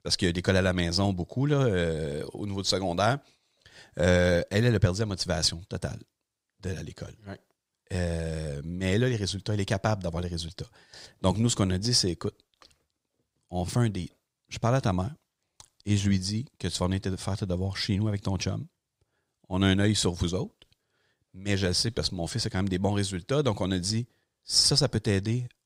parce qu'il y a l'école à la maison, beaucoup, là, euh, au niveau du secondaire, euh, elle, elle a perdu la motivation totale d'aller à l'école. Mmh. Euh, mais elle a les résultats, elle est capable d'avoir les résultats. Donc nous, ce qu'on a dit, c'est écoute, on fait un date. Je parle à ta mère et je lui dis que tu vas venir faire tes devoirs chez nous avec ton chum. On a un oeil sur vous autres, mais je le sais parce que mon fils a quand même des bons résultats. Donc, on a dit, ça, ça peut t'aider.